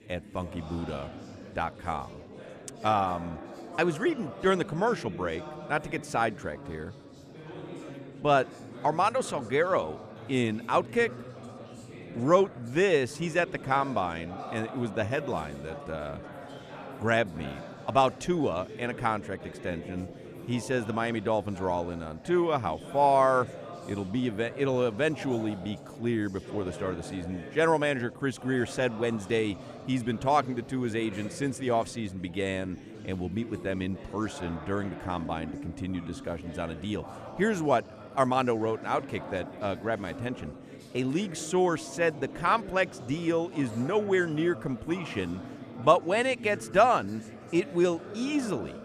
at funkybuddha.com um, i was reading during the commercial break not to get sidetracked here but armando salguero in outkick wrote this he's at the combine and it was the headline that uh, grabbed me about tua and a contract extension he says the miami dolphins are all in on tua how far it'll be it'll eventually be clear before the start of the season general manager chris greer said wednesday he's been talking to two of his agents since the offseason began and will meet with them in person during the combine to continue discussions on a deal here's what armando wrote an outkick that uh, grabbed my attention a league source said the complex deal is nowhere near completion but when it gets done it will easily